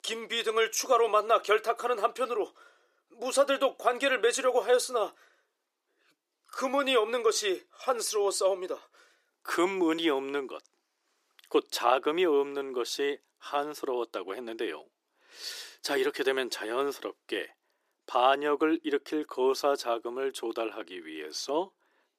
김비 등을 추가로 만나 결탁하는 한편으로 무사들도 관계를 맺으려고 하였으나 금은이 없는 것이 한스러웠싸옵니다 금은이 없는 것. 곧 자금이 없는 것이 한스러웠다고 했는데요. 자, 이렇게 되면 자연스럽게 반역을 일으킬 거사 자금을 조달하기 위해서